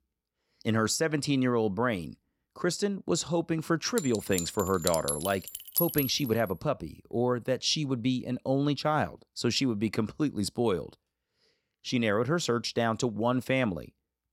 In her 17 year old brain, Kristen was hoping for trivial things for her daughter, like hoping she would have a puppy or that she would be an only child so she would be completely spoiled. She narrowed her search down to one family,